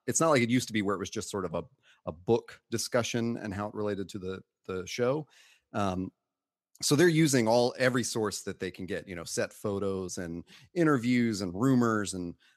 it's not like it used to be where it was just sort of a a book discussion and how it related to the the show. Um, so they're using all every source that they can get, you know set photos and interviews and rumors and